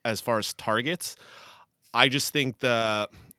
as far as targets. I just think the,